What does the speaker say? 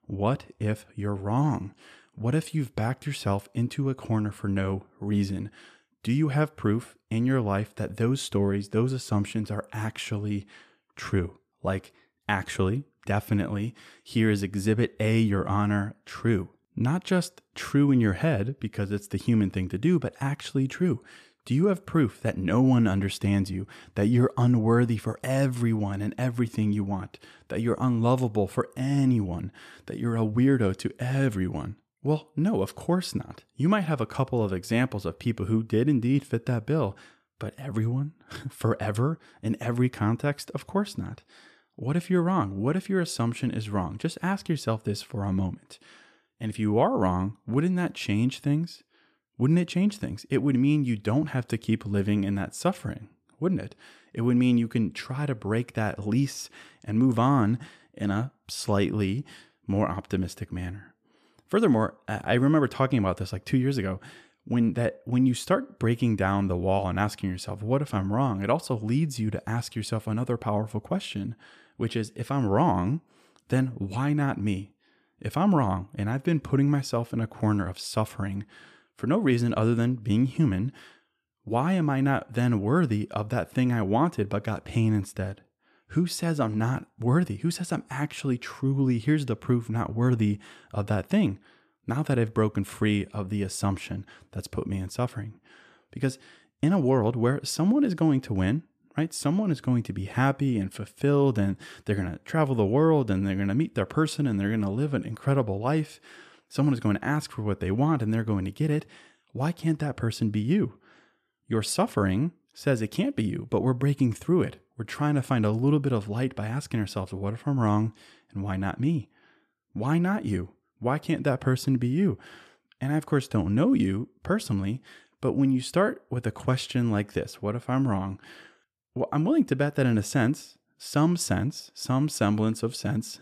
what if you're wrong what if you've backed yourself into a corner for no reason do you have proof in your life that those stories those assumptions are actually True. Like, actually, definitely, here is Exhibit A, Your Honor. True. Not just true in your head because it's the human thing to do, but actually true. Do you have proof that no one understands you, that you're unworthy for everyone and everything you want, that you're unlovable for anyone, that you're a weirdo to everyone? Well, no, of course not. You might have a couple of examples of people who did indeed fit that bill. But everyone, forever, in every context? Of course not. What if you're wrong? What if your assumption is wrong? Just ask yourself this for a moment. And if you are wrong, wouldn't that change things? Wouldn't it change things? It would mean you don't have to keep living in that suffering, wouldn't it? It would mean you can try to break that lease and move on in a slightly more optimistic manner. Furthermore, I remember talking about this like two years ago. When, that, when you start breaking down the wall and asking yourself, what if I'm wrong? It also leads you to ask yourself another powerful question, which is if I'm wrong, then why not me? If I'm wrong and I've been putting myself in a corner of suffering for no reason other than being human, why am I not then worthy of that thing I wanted but got pain instead? Who says I'm not worthy? Who says I'm actually truly, here's the proof, not worthy of that thing? Now that I've broken free of the assumption that's put me in suffering. Because in a world where someone is going to win, right? Someone is going to be happy and fulfilled and they're going to travel the world and they're going to meet their person and they're going to live an incredible life. Someone is going to ask for what they want and they're going to get it. Why can't that person be you? Your suffering says it can't be you, but we're breaking through it. We're trying to find a little bit of light by asking ourselves, what if I'm wrong and why not me? Why not you? Why can't that person be you? And I, of course, don't know you personally, but when you start with a question like this, what if I'm wrong? Well, I'm willing to bet that in a sense, some sense, some semblance of sense,